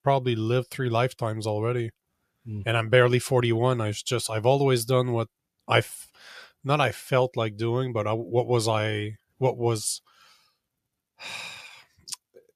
probably lived three lifetimes already mm-hmm. and I'm barely 41. I've just, I've always done what I've, not i felt like doing but I, what was i what was